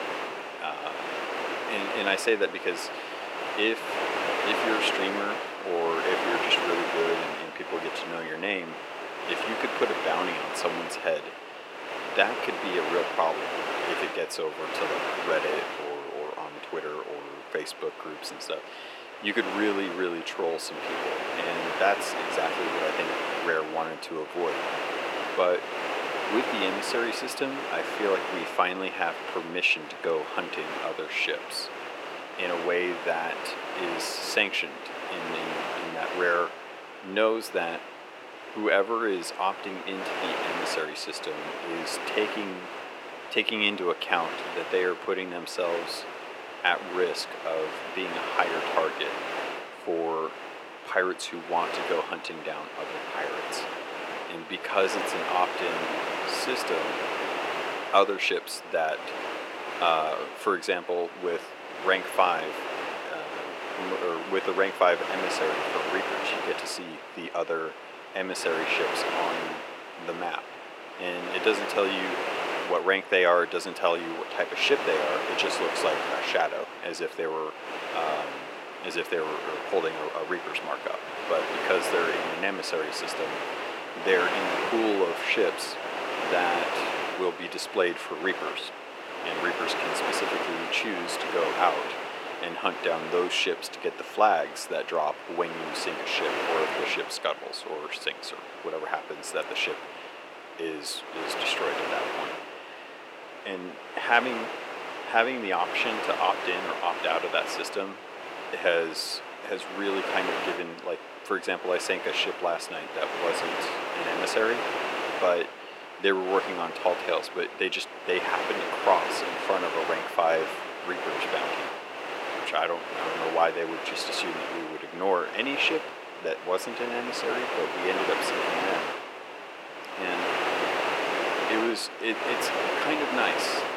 Uh, and, and I say that because if if you're a streamer or if you're just really good and, and people get to know your name, if you could put a bounty on someone's head, that could be a real problem if it gets over to like Reddit or or on Twitter or Facebook groups and stuff. You could really, really troll some people. And that's exactly what I think Rare wanted to avoid. But with the emissary system, I feel like we finally have permission to go hunting other ships in a way that is sanctioned in, in, in that Rare knows that whoever is opting into the emissary system is taking taking into account that they are putting themselves at risk of being a higher target for pirates who want to go hunting down other pirates, and because it's an opt in system, other ships that, uh, for example, with rank five, uh, prom- or with the rank five emissary for Reapers, you get to see the other emissary ships on the map, and it doesn't tell you what rank they are doesn't tell you what type of ship they are it just looks like a shadow as if they were um, as if they were holding a, a reapers markup but because they're in an emissary system they're in the pool of ships that will be displayed for reapers and reapers can specifically choose to go out and hunt down those ships to get the flags that drop when you sink a ship or if the ship scuttles or sinks or whatever happens that the ship is is destroyed at that point, and having having the option to opt in or opt out of that system has has really kind of given like for example I sank a ship last night that wasn't an emissary, but they were working on tall tales, but they just they happened to cross in front of a rank five reaper's bounty, which I don't I don't know why they would just assume that we would ignore any ship that wasn't an emissary, but we ended up sinking them and it was it, it's kind of nice